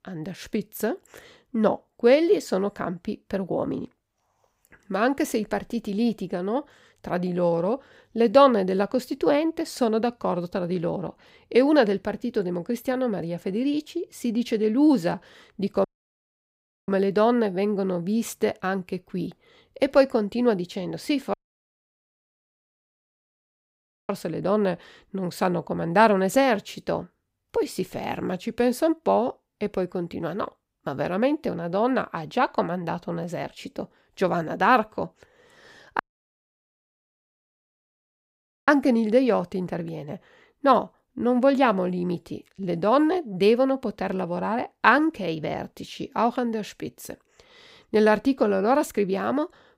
no, quelli sono campi per uomini. Ma anche se i partiti litigano... Tra di loro, le donne della Costituente sono d'accordo tra di loro e una del Partito Democristiano, Maria Federici, si dice delusa di come le donne vengono viste anche qui, e poi continua dicendo sì, forse le donne non sanno comandare un esercito. Poi si ferma, ci pensa un po' e poi continua: no, ma veramente una donna ha già comandato un esercito? Giovanna Darco, anche Nilde Iotti interviene. No. Non vogliamo limiti, le donne devono poter lavorare anche ai vertici, auch an der Spitze. Nell'articolo allora scriviamo: